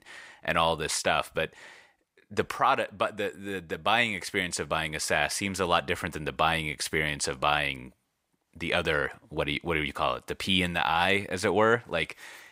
and all this stuff, but the product but the, the the buying experience of buying a saas seems a lot different than the buying experience of buying the other what do you, what do you call it the p and the i as it were like